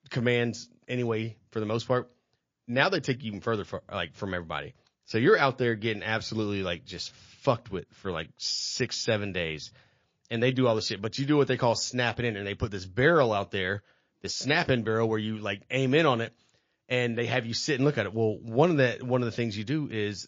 commands anyway for the most part. Now they take you even further, for, like from everybody. So you're out there getting absolutely like just fucked with for like six, seven days, and they do all this shit. But you do what they call snapping in, and they put this barrel out there, this snap in barrel where you like aim in on it. And they have you sit and look at it. Well, one of the one of the things you do is